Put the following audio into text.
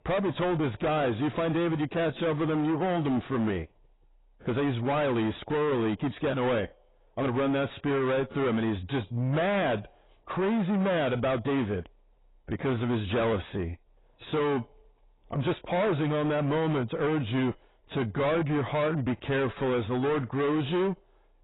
Probably told his guys, You find David, you catch up with him, you hold him for me. Because he's wily, he's squirrely, he keeps getting away. I'm going to run that spirit right through him. And he's just mad, crazy mad about David because of his jealousy. So I'm just pausing on that moment to urge you to guard your heart and be careful as the Lord grows you